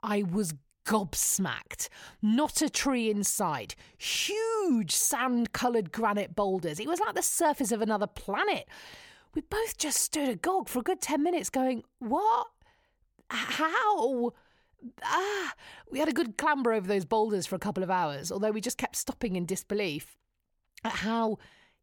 I was gobsmacked. Not a tree in sight. Huge sand-coloured granite boulders. It was like the surface of another planet. We both just stood agog for a good ten minutes going, what? How? Ah, we had a good clamber over those boulders for a couple of hours, although we just kept stopping in disbelief at how